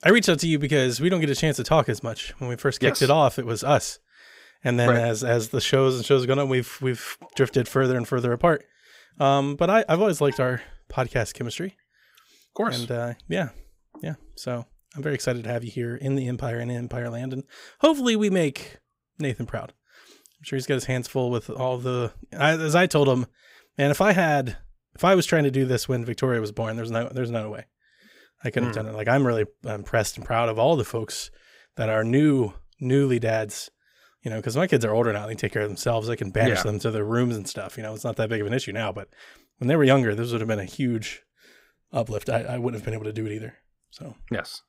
I reached out to you because we don't get a chance to talk as much when we first kicked yes. it off. It was us and then right. as as the shows and shows have on we've we've drifted further and further apart um, but i have always liked our podcast chemistry, of course, and uh, yeah, yeah, so I'm very excited to have you here in the Empire and Empire Land, and hopefully we make Nathan proud. I'm sure he's got his hands full with all the I, as I told him, and if i had if I was trying to do this when Victoria was born there's no there's no way I could've mm. done it like I'm really impressed and proud of all the folks that are new newly dads. You know, because my kids are older now, they take care of themselves. I can banish yeah. them to their rooms and stuff. You know, it's not that big of an issue now. But when they were younger, this would have been a huge uplift. I, I wouldn't have been able to do it either. So yes.